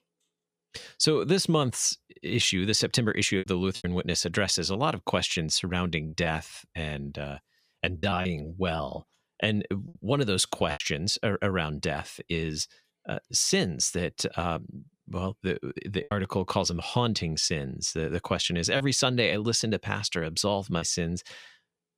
so this month's issue the september issue of the lutheran witness addresses a lot of questions surrounding death and, uh, and dying well and one of those questions around death is uh, sins that um, well the the article calls them haunting sins the, the question is every sunday i listen to pastor absolve my sins